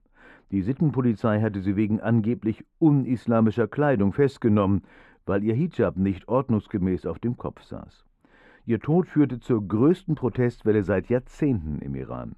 Die Sittenpolizei hatte sie wegen angeblich unislamischer Kleidung festgenommen, weil ihr Hijab nicht ordnungsgemäß auf dem Kopf saß. Ihr Tod führte zur größten Protestwelle seit Jahrzehnten im Iran.